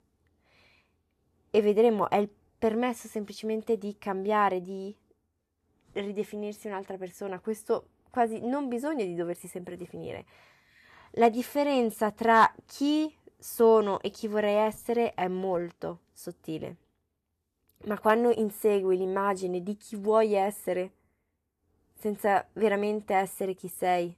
E vedremo, è il permesso semplicemente di cambiare, di ridefinirsi un'altra persona, questo quasi non bisogna di doversi sempre definire. La differenza tra chi sono e chi vorrei essere è molto sottile. Ma quando insegui l'immagine di chi vuoi essere, senza veramente essere chi sei,